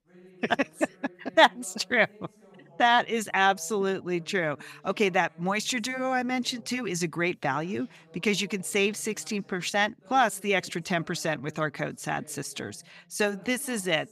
That's, that's true that is absolutely true. Okay, that moisture duo I mentioned too is a great value because you can save 16% plus the extra 10% with our code sad sisters. So this is it.